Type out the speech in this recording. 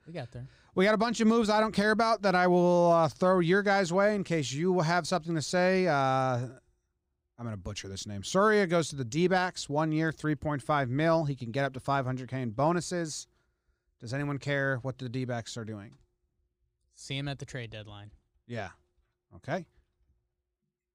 got there. We got a bunch of moves I don't care about that I will uh, throw your guys' way in case you will have something to say. Uh, I'm going to butcher this name. Surya goes to the D backs. One year, 3.5 mil. He can get up to 500K in bonuses. Does anyone care what the D backs are doing? See him at the trade deadline. Yeah. Okay.